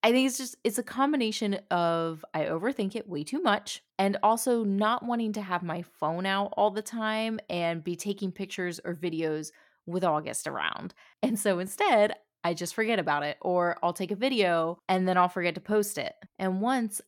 I think it's just, it's a combination of I overthink it way too much and also not wanting to have my phone out all the time and be taking pictures or videos with August around. And so instead, i just forget about it or i'll take a video and then i'll forget to post it and once